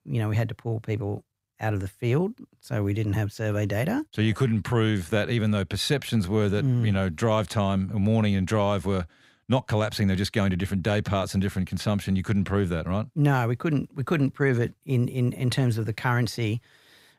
you know, we had to pull people out of the field, so we didn't have survey data. So you couldn't prove that, even though perceptions were that, mm. you know, drive time and warning and drive were. Not collapsing, they're just going to different day parts and different consumption. You couldn't prove that, right? No, we couldn't. We couldn't prove it in in, in terms of the currency,